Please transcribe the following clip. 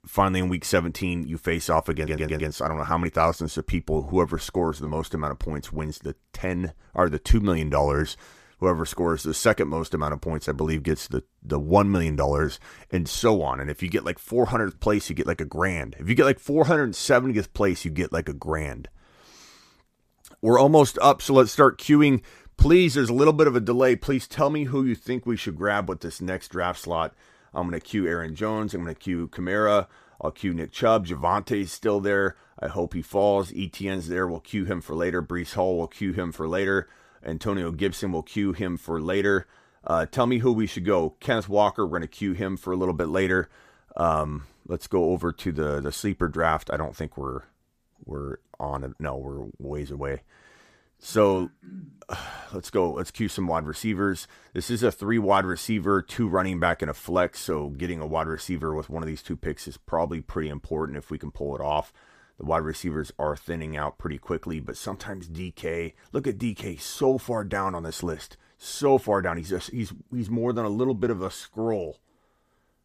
finally in week 17 you face off against i don't know how many thousands of people whoever scores the most amount of points wins the 10 or the 2 million dollars whoever scores the second most amount of points i believe gets the, the 1 million dollars and so on and if you get like 400th place you get like a grand if you get like 470th place you get like a grand we're almost up so let's start queuing please there's a little bit of a delay please tell me who you think we should grab with this next draft slot I'm gonna cue Aaron Jones. I'm gonna cue Kamara. I'll cue Nick Chubb. Javante's still there. I hope he falls. ETN's there. We'll cue him for later. Brees Hall will cue him for later. Antonio Gibson will cue him for later. Uh, tell me who we should go. Kenneth Walker. We're gonna cue him for a little bit later. Um, let's go over to the the sleeper draft. I don't think we're we're on. A, no, we're a ways away so let's go let's cue some wide receivers this is a three wide receiver two running back and a flex so getting a wide receiver with one of these two picks is probably pretty important if we can pull it off the wide receivers are thinning out pretty quickly but sometimes dk look at dk so far down on this list so far down he's just, he's he's more than a little bit of a scroll